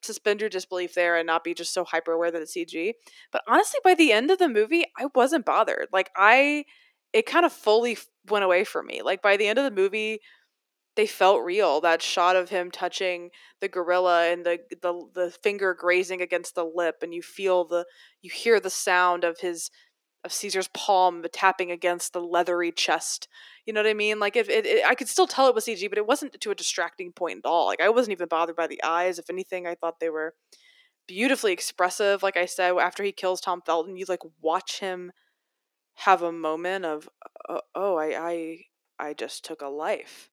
suspend your disbelief there and not be just so hyper aware that it's CG but honestly by the end of the movie I wasn't bothered like I it kind of fully went away for me like by the end of the movie they felt real that shot of him touching the gorilla and the the the finger grazing against the lip and you feel the you hear the sound of his of Caesar's palm tapping against the leathery chest you know what I mean? Like if it, it, I could still tell it was CG, but it wasn't to a distracting point at all. Like I wasn't even bothered by the eyes. If anything, I thought they were beautifully expressive. Like I said, after he kills Tom Felton, you like watch him have a moment of, oh, I I I just took a life.